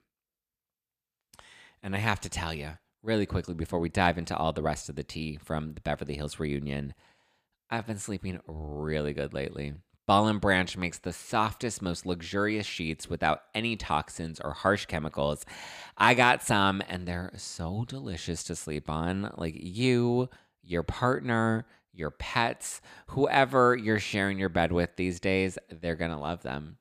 And I have to tell you, really quickly before we dive into all the rest of the tea from the Beverly Hills reunion, I've been sleeping really good lately. Ball and Branch makes the softest, most luxurious sheets without any toxins or harsh chemicals. I got some and they're so delicious to sleep on. Like you, your partner, your pets, whoever you're sharing your bed with these days, they're gonna love them.